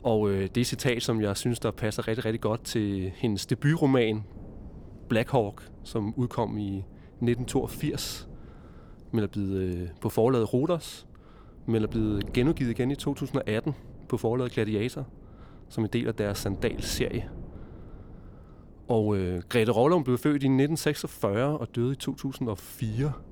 Og øh, det citat, som jeg synes, der passer rigtig, rigtig, godt til hendes debutroman, Black Hawk, som udkom i 1982, men er blevet øh, på forladet Roders, men er blevet genudgivet igen i 2018 på forladet Gladiator, som en del af deres sandalserie. serie og øh, Grete Rålund blev født i 1946 og døde i 2004.